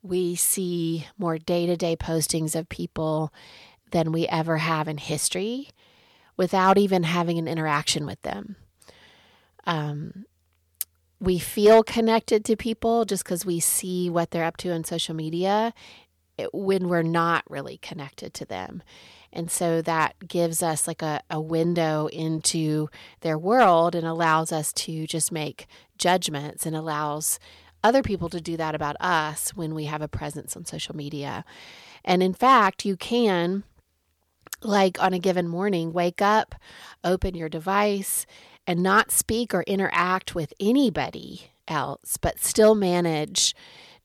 we see more day to day postings of people than we ever have in history without even having an interaction with them. Um, we feel connected to people just because we see what they're up to on social media. When we're not really connected to them. And so that gives us like a, a window into their world and allows us to just make judgments and allows other people to do that about us when we have a presence on social media. And in fact, you can, like on a given morning, wake up, open your device, and not speak or interact with anybody else, but still manage